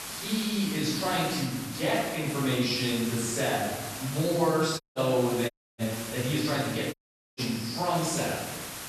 he is trying to get information to Seth more so than that he is trying to get information from Seth.